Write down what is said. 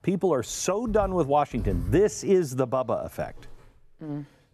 People are so done with Washington. This is the Bubba effect. Mm.